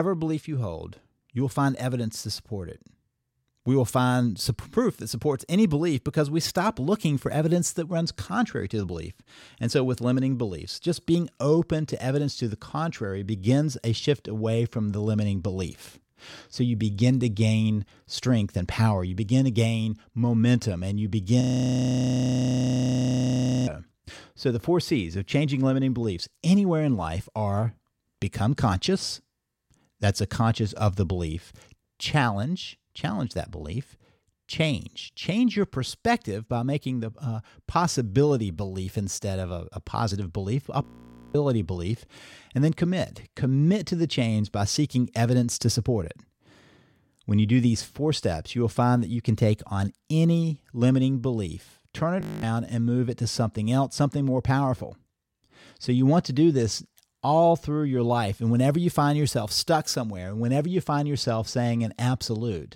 belief you hold, you will find evidence to support it. We will find sup- proof that supports any belief because we stop looking for evidence that runs contrary to the belief. And so, with limiting beliefs, just being open to evidence to the contrary begins a shift away from the limiting belief. So, you begin to gain strength and power. You begin to gain momentum and you begin So, the four C's of changing limiting beliefs anywhere in life are become conscious, that's a conscious of the belief, challenge, challenge that belief. Change. Change your perspective by making the uh, possibility belief instead of a, a positive belief, a possibility belief, and then commit. Commit to the change by seeking evidence to support it. When you do these four steps, you will find that you can take on any limiting belief, turn it around, and move it to something else, something more powerful. So you want to do this all through your life. And whenever you find yourself stuck somewhere, and whenever you find yourself saying an absolute,